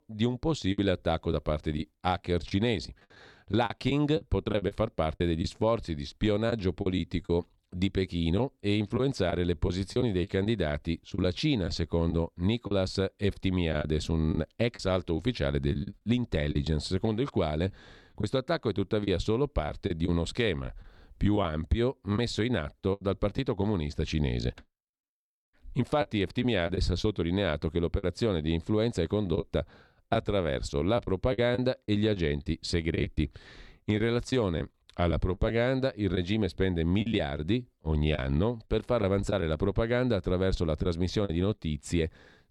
di un possibile attacco da parte di hacker cinesi. La King potrebbe far parte degli sforzi di spionaggio politico di Pechino e influenzare le posizioni dei candidati sulla Cina, secondo Nicolas Eftimiades, un ex alto ufficiale dell'intelligence, secondo il quale questo attacco è tuttavia solo parte di uno schema più ampio messo in atto dal Partito Comunista cinese. Infatti Eftimiades ha sottolineato che l'operazione di influenza è condotta attraverso la propaganda e gli agenti segreti. In relazione alla propaganda, il regime spende miliardi ogni anno per far avanzare la propaganda attraverso la trasmissione di notizie